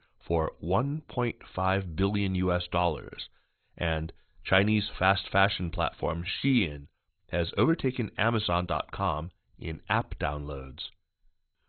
for 1.5 billion US dollars, and Chinese fast fashion platform Shein has overtaken amazon.com in app downloads.